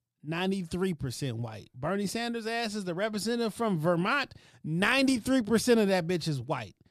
93% white. Bernie Sanders ass is the representative from Vermont. 93% of that bitch is white.